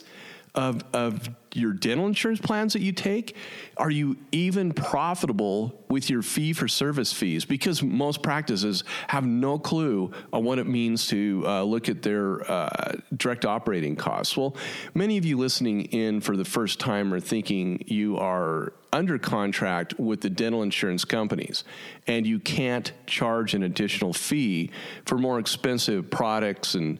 of of your dental insurance plans that you take are you even profitable with your fee for service fees, because most practices have no clue on what it means to uh, look at their uh, direct operating costs. Well, many of you listening in for the first time are thinking you are under contract with the dental insurance companies, and you can't charge an additional fee for more expensive products and